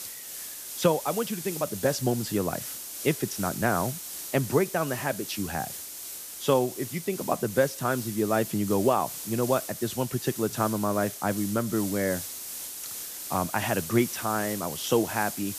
so i want you to think about the best moments of your life if it's not now and break down the habits you had so if you think about the best times of your life and you go wow you know what at this one particular time in my life i remember where um, I had a great time. I was so happy.